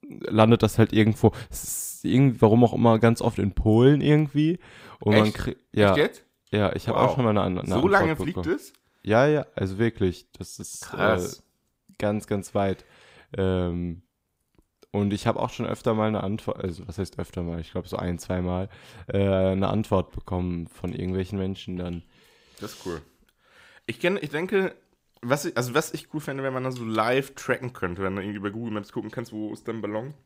landet das halt irgendwo, das warum auch immer, ganz oft in Polen irgendwie. Und Echt? man kriegt. Ja. ja, ich habe wow. auch schon mal eine andere Adresse So Anfurt lange fliegt es. Ja, ja, also wirklich. Das ist äh, ganz, ganz weit. Ähm, und ich habe auch schon öfter mal eine Antwort, also was heißt öfter mal? Ich glaube, so ein, zweimal, äh, eine Antwort bekommen von irgendwelchen Menschen dann. Das ist cool. Ich, kenn, ich denke, was ich, also was ich cool fände, wenn man das so live tracken könnte, wenn du irgendwie bei Google Maps gucken kannst, wo ist denn Ballon?